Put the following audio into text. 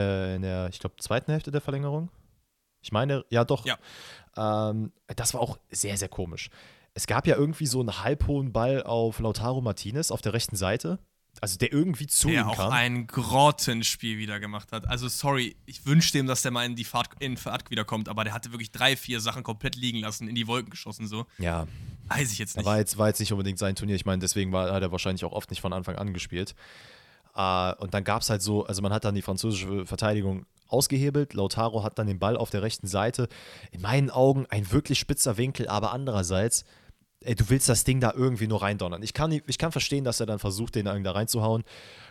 in der ich glaube, zweiten Hälfte der Verlängerung. Ich meine, ja, doch. Ja. Ähm, das war auch sehr, sehr komisch. Es gab ja irgendwie so einen hohen Ball auf Lautaro Martinez auf der rechten Seite. Also, der irgendwie zu. Der ihm kann. auch ein Grottenspiel wieder gemacht hat. Also, sorry, ich wünschte ihm, dass der mal in die Fahrt, Fahrt wiederkommt, aber der hatte wirklich drei, vier Sachen komplett liegen lassen, in die Wolken geschossen. so. Ja, weiß ich jetzt nicht. War jetzt nicht unbedingt sein Turnier. Ich meine, deswegen hat er wahrscheinlich auch oft nicht von Anfang an gespielt. Und dann gab es halt so: also, man hat dann die französische Verteidigung ausgehebelt. Lautaro hat dann den Ball auf der rechten Seite. In meinen Augen ein wirklich spitzer Winkel, aber andererseits. Ey, du willst das Ding da irgendwie nur reindonnern. Ich kann, ich kann verstehen, dass er dann versucht, den da reinzuhauen.